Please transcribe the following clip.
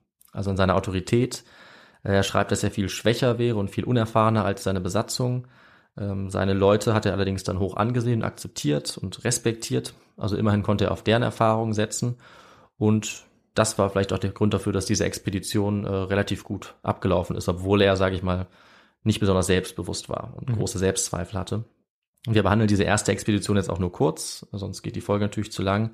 also an seiner Autorität er schreibt dass er viel schwächer wäre und viel unerfahrener als seine Besatzung ähm, seine Leute hat er allerdings dann hoch angesehen akzeptiert und respektiert also immerhin konnte er auf deren Erfahrungen setzen und das war vielleicht auch der Grund dafür dass diese Expedition äh, relativ gut abgelaufen ist obwohl er sage ich mal nicht besonders selbstbewusst war und okay. große Selbstzweifel hatte. Und wir behandeln diese erste Expedition jetzt auch nur kurz, sonst geht die Folge natürlich zu lang.